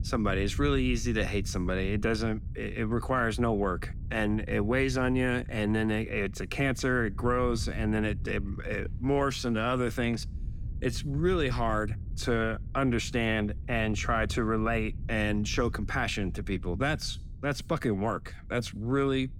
somebody. It's really easy to hate somebody. It doesn't, it, it requires no work and it weighs on you. And then it, it's a cancer, it grows and then it, it, it morphs into other things. It's really hard to understand and try to relate and show compassion to people. That's. That's fucking work. That's really